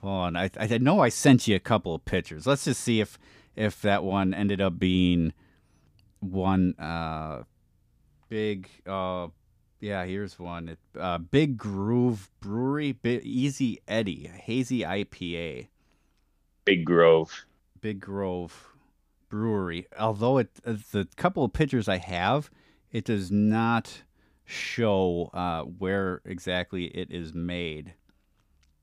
Hold on. I, I know I sent you a couple of pictures. Let's just see if if that one ended up being one. uh Big. uh Yeah, here's one. It, uh, big Groove Brewery. Big Easy Eddie. Hazy IPA. Big Grove. Big Grove. Brewery, although it the couple of pictures I have, it does not show uh, where exactly it is made.